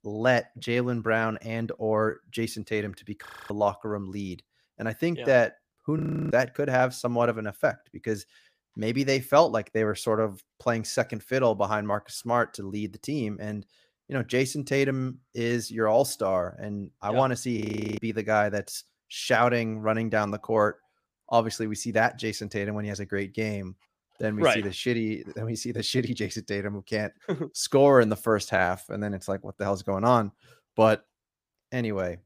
let jalen brown and or jason tatum to become the locker room lead and i think yeah. that who knows that could have somewhat of an effect because maybe they felt like they were sort of playing second fiddle behind marcus smart to lead the team and you know, Jason Tatum is your all-star, and I yep. want to see be the guy that's shouting, running down the court. Obviously, we see that Jason Tatum when he has a great game. Then we right. see the shitty. Then we see the shitty Jason Tatum who can't score in the first half, and then it's like, what the hell's going on? But anyway,